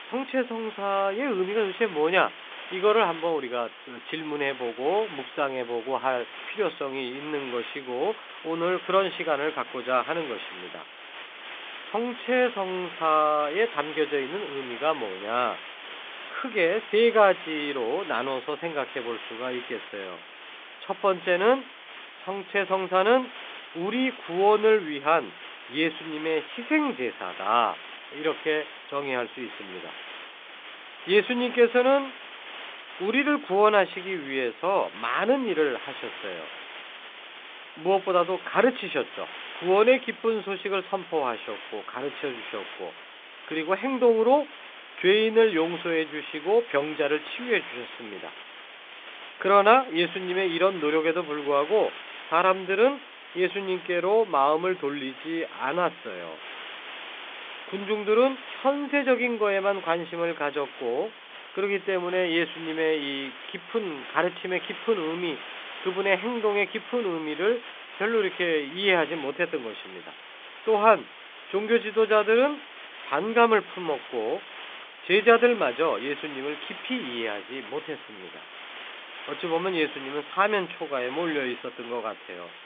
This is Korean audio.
성체성사의 의미가 도대체 뭐냐 이거를 한번 우리가 질문해보고 묵상해보고 할 필요성이 있는 것이고 오늘 그런 시간을 갖고자 하는 것입니다. 성체성사에 담겨져 있는 의미가 뭐냐? 크게 세 가지로 나눠서 생각해 볼 수가 있겠어요. 첫 번째는 성체성사는 우리 구원을 위한 예수님의 희생 제사다. 이렇게 정의할 수 있습니다. 예수님께서는 우리를 구원하시기 위해서 많은 일을 하셨어요. 무엇보다도 가르치셨죠. 구원의 기쁜 소식을 선포하셨고 가르쳐 주셨고 그리고 행동으로 죄인을 용서해 주시고 병자를 치유해 주셨습니다. 그러나 예수님의 이런 노력에도 불구하고 사람들은 예수님께로 마음을 돌리지 않았어요. 군중들은 현세적인 것에만 관심을 가졌고, 그렇기 때문에 예수님의 이 깊은 가르침의 깊은 의미, 그분의 행동의 깊은 의미를 별로 이렇게 이해하지 못했던 것입니다. 또한 종교 지도자들은 반감을 품었고, 제자들마저 예수님을 깊이 이해하지 못했습니다. 어찌 보면 예수님은 사면 초가에 몰려 있었던 것 같아요.